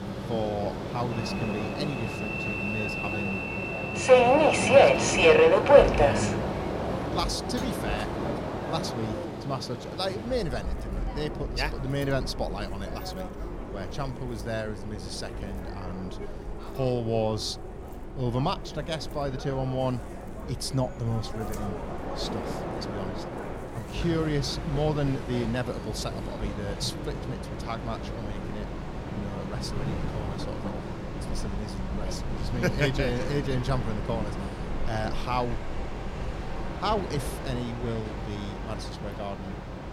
for how this can be any different to the miz having logan paul on miz tv um, last to be fair Last week, Tommaso like main evented, it, didn't it? They put the, yeah. sp- the main event spotlight on it last week, where Champa was there as the Miz's second, and Paul was overmatched, I guess, by the two on one. It's not the most riveting stuff, let's be honest. I'm curious more than the inevitable setup of either splitting it to a tag match or making it, you know, a wrestler in each corner sort of thing. That's not saying the Miz isn't the wrestler. I just mean AJ, AJ, and Champa in the corners. Uh, how? How, if any, will the Madison Square Garden